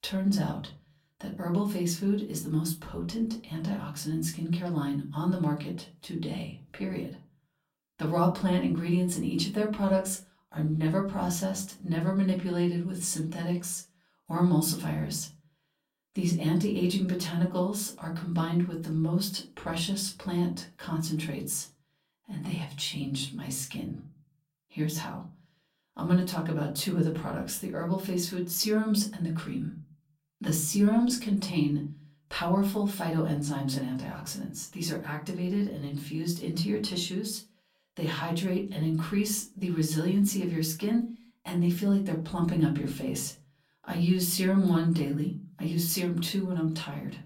turns out, that herbal face food is the most potent antioxidant skincare line on the market today period the raw plant ingredients in each of their products are never processed never manipulated with synthetics or emulsifiers these anti-aging botanicals are combined with the most precious plant concentrates and they have changed my skin here's how i'm going to talk about two of the products the herbal face food serums and the cream. The serums contain powerful phytoenzymes and antioxidants. These are activated and infused into your tissues. They hydrate and increase the resiliency of your skin, and they feel like they're plumping up your face. I use Serum 1 daily. I use Serum 2 when I'm tired